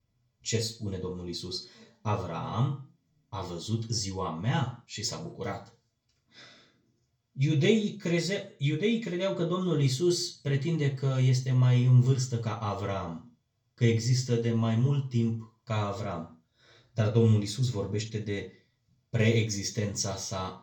ce spune domnul Isus. Avram a văzut ziua mea și s-a bucurat. Iudeii, creze- Iudeii credeau că Domnul Isus pretinde că este mai în vârstă ca Avram, că există de mai mult timp ca Avram. Dar Domnul Isus vorbește de preexistența sa